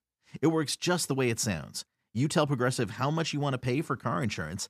It works just the way it sounds. You tell Progressive how much you want to pay for car insurance,